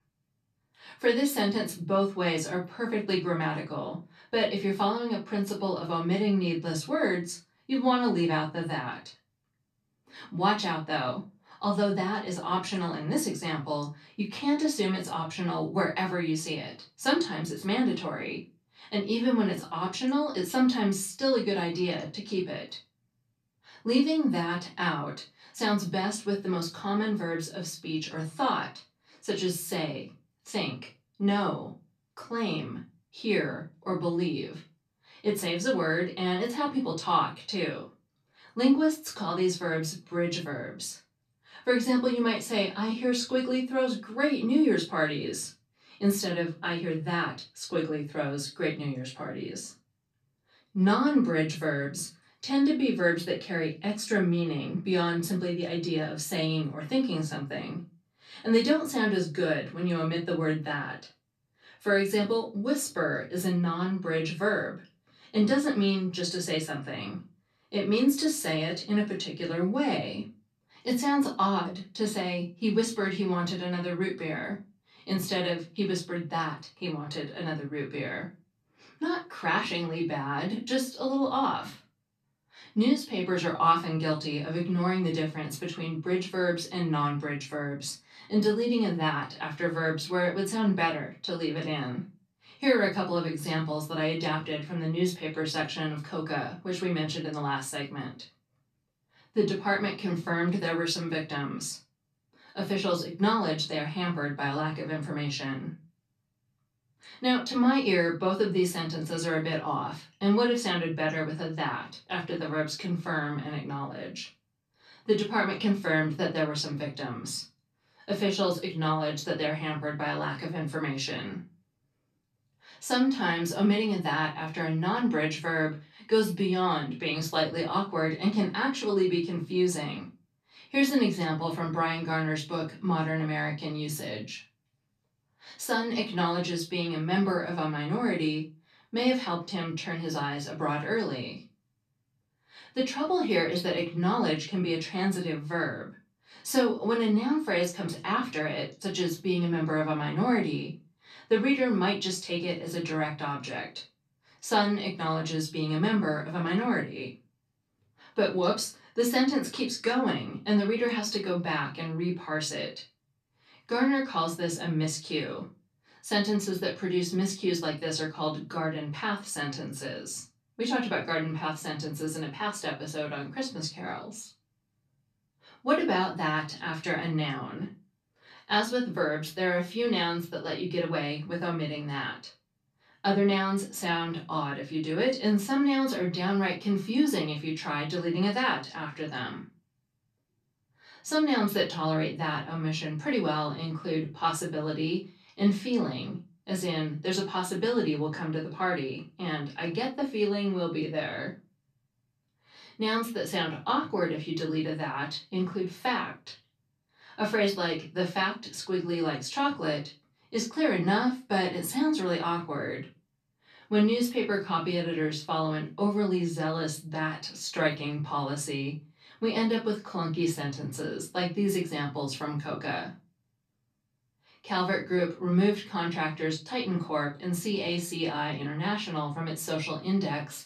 for this sentence both ways are perfectly grammatical but if you're following a principle of omitting needless words you'd want to leave out the that watch out though Although that is optional in this example, you can't assume it's optional wherever you see it. Sometimes it's mandatory. And even when it's optional, it's sometimes still a good idea to keep it. Leaving that out sounds best with the most common verbs of speech or thought, such as say, think, know, claim, hear, or believe. It saves a word, and it's how people talk, too. Linguists call these verbs bridge verbs. For example, you might say, I hear Squiggly throws great New Year's parties, instead of I hear that Squiggly throws great New Year's parties. Non bridge verbs tend to be verbs that carry extra meaning beyond simply the idea of saying or thinking something, and they don't sound as good when you omit the word that. For example, whisper is a non bridge verb and doesn't mean just to say something, it means to say it in a particular way. It sounds odd to say, he whispered he wanted another root beer, instead of, he whispered that he wanted another root beer. Not crashingly bad, just a little off. Newspapers are often guilty of ignoring the difference between bridge verbs and non bridge verbs, and deleting a that after verbs where it would sound better to leave it in. Here are a couple of examples that I adapted from the newspaper section of Coca, which we mentioned in the last segment. The department confirmed there were some victims. Officials acknowledge they are hampered by a lack of information. Now, to my ear, both of these sentences are a bit off and would have sounded better with a that after the verbs confirm and acknowledge. The department confirmed that there were some victims. Officials acknowledge that they are hampered by a lack of information. Sometimes omitting a that after a non bridge verb goes beyond being slightly awkward and can actually be confusing. Here's an example from Brian Garner's book Modern American Usage. Son acknowledges being a member of a minority may have helped him turn his eyes abroad early. The trouble here is that acknowledge can be a transitive verb. So when a noun phrase comes after it, such as being a member of a minority, the reader might just take it as a direct object sun acknowledges being a member of a minority but whoops the sentence keeps going and the reader has to go back and reparse it garner calls this a miscue sentences that produce miscues like this are called garden path sentences we talked about garden path sentences in a past episode on christmas carols what about that after a noun as with verbs, there are a few nouns that let you get away with omitting that. Other nouns sound odd if you do it, and some nouns are downright confusing if you try deleting a that after them. Some nouns that tolerate that omission pretty well include possibility and feeling, as in, there's a possibility we'll come to the party, and I get the feeling we'll be there. Nouns that sound awkward if you delete a that include fact, a phrase like, the fact Squiggly likes chocolate, is clear enough, but it sounds really awkward. When newspaper copy editors follow an overly zealous that striking policy, we end up with clunky sentences like these examples from Coca. Calvert Group removed contractors Titan Corp and CACI International from its social index